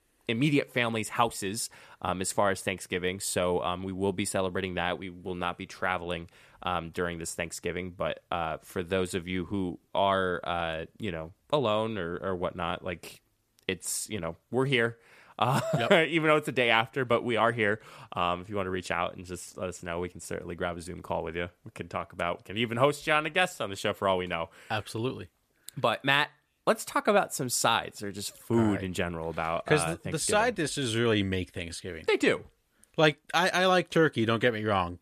immediate family's houses um, as far as Thanksgiving. So um, we will be celebrating that. We will not be traveling um, during this Thanksgiving. But uh, for those of you who are, uh, you know, alone or, or whatnot, like, it's, you know, we're here. Uh, yep. Even though it's a day after, but we are here. Um, If you want to reach out and just let us know, we can certainly grab a Zoom call with you. We can talk about. We can even host you on a guest on the show for all we know. Absolutely. But Matt, let's talk about some sides or just food right. in general about because uh, the side dishes really make Thanksgiving. They do. Like I, I like turkey. Don't get me wrong,